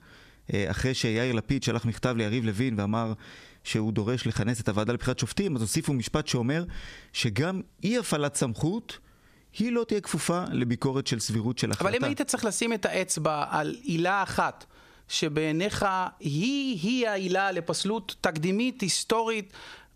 אחרי שיאיר לפיד שלח מכתב ליריב לוין ואמר שהוא דורש לכנס את הוועדה לבחירת שופטים, אז הוסיפו משפט שאומר שגם אי-הפעלת סמכות, היא לא תהיה כפופה לביקורת של סבירות של החלטה. אבל אם היית צריך לשים את האצבע על עילה אחת, שבעיניך היא-היא העילה לפסלות תקדימית, היסטורית,